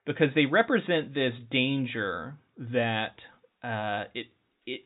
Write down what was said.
because they represent this danger that uh, it it